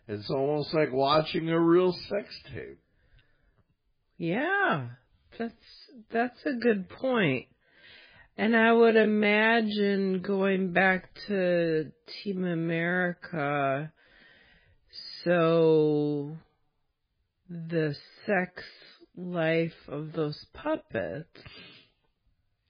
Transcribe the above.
it's almost like watching a real sex tape. Yeah, that's that's a good point. And I would imagine going back to Team America, so the sex life of those puppets